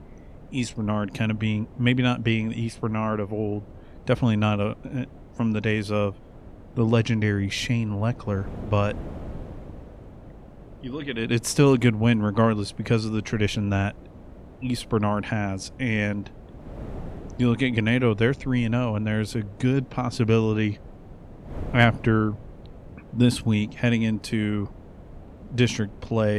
East Bernard kind of being, maybe not being the East Bernard of old, definitely not a, from the days of the legendary Shane Leckler, but you look at it, it's still a good win regardless because of the tradition that East Bernard has. And you look at Ganado, they're 3 0, and there's a good possibility after this week heading into district play